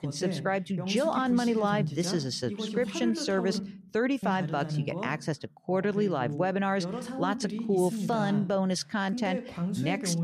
subscribe to Jill on Money Live. This is a subscription service, 35 bucks. You get access to quarterly live webinars, lots of cool, fun bonus content. Next